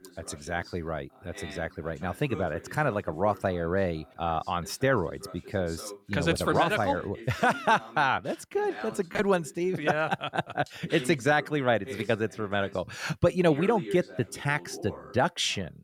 That's exactly right. That's exactly right. Now think about it. It's kind of like a Roth IRA uh, on steroids because because it's for Roth medical. IRA... That's good. That's a good one, Steve. Yeah, it's exactly right. It's because it's for medical. But you know, we don't get the tax deduction